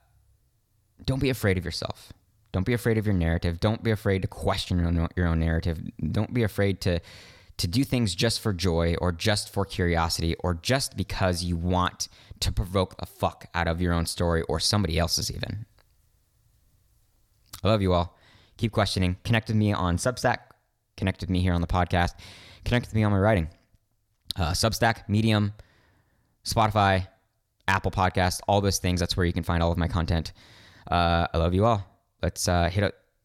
don't be afraid of yourself. Don't be afraid of your narrative. Don't be afraid to question your own narrative. Don't be afraid to, to do things just for joy or just for curiosity or just because you want to provoke a fuck out of your own story or somebody else's, even. I love you all. Keep questioning. Connect with me on Substack. Connect with me here on the podcast. Connect with me on my writing. Uh, Substack, Medium, Spotify, Apple Podcasts, all those things. That's where you can find all of my content. Uh, I love you all. Let's uh, hit, it,